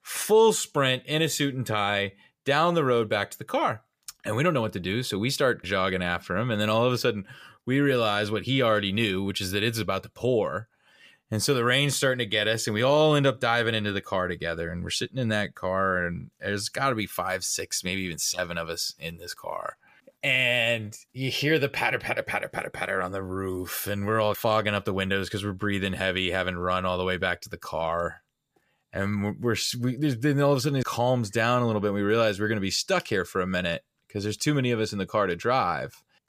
full sprint in a suit and tie, down the road back to the car. And we don't know what to do. So we start jogging after him. And then all of a sudden, we realize what he already knew, which is that it's about to pour. And so the rain's starting to get us. And we all end up diving into the car together. And we're sitting in that car. And there's got to be five, six, maybe even seven of us in this car. And you hear the patter, patter, patter, patter, patter on the roof. And we're all fogging up the windows because we're breathing heavy, having run all the way back to the car. And we're we, there's, then all of a sudden, it calms down a little bit. And we realize we're going to be stuck here for a minute. Because There's too many of us in the car to drive.